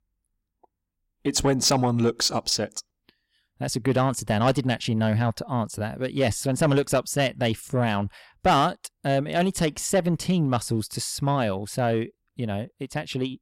it's when someone looks upset that's a good answer dan i didn't actually know how to answer that but yes when someone looks upset they frown but um, it only takes 17 muscles to smile so you know it's actually